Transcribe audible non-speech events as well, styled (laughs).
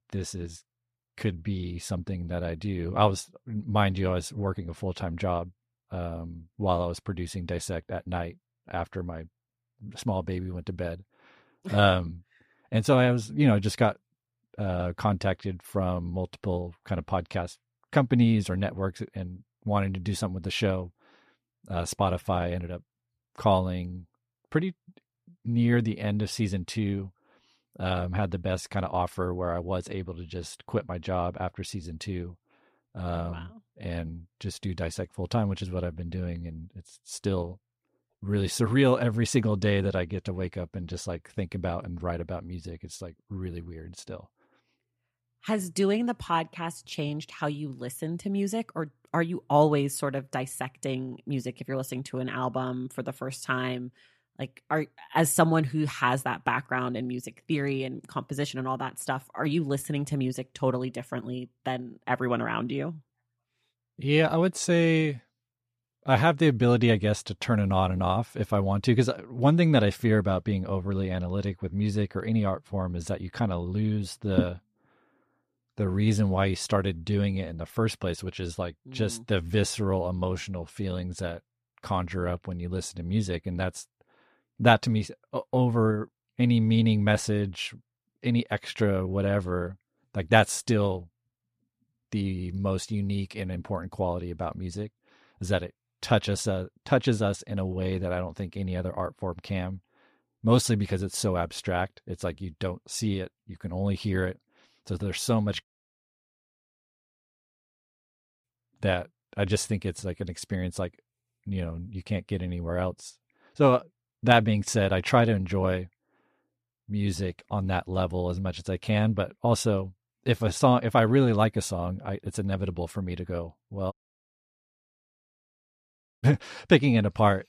this is could be something that i do i was mind you i was working a full-time job um, while i was producing dissect at night after my small baby went to bed um, (laughs) and so i was you know just got uh, contacted from multiple kind of podcast companies or networks and wanting to do something with the show uh, spotify ended up calling pretty near the end of season two um, Had the best kind of offer where I was able to just quit my job after season two um, wow. and just do dissect full time, which is what I've been doing. And it's still really surreal every single day that I get to wake up and just like think about and write about music. It's like really weird still. Has doing the podcast changed how you listen to music or are you always sort of dissecting music if you're listening to an album for the first time? like are as someone who has that background in music theory and composition and all that stuff are you listening to music totally differently than everyone around you yeah i would say i have the ability i guess to turn it on and off if i want to cuz one thing that i fear about being overly analytic with music or any art form is that you kind of lose the (laughs) the reason why you started doing it in the first place which is like mm. just the visceral emotional feelings that conjure up when you listen to music and that's that to me over any meaning message any extra whatever like that's still the most unique and important quality about music is that it touches us uh, touches us in a way that i don't think any other art form can mostly because it's so abstract it's like you don't see it you can only hear it so there's so much that i just think it's like an experience like you know you can't get anywhere else so that being said i try to enjoy music on that level as much as i can but also if a song if i really like a song I, it's inevitable for me to go well picking, (laughs) picking it apart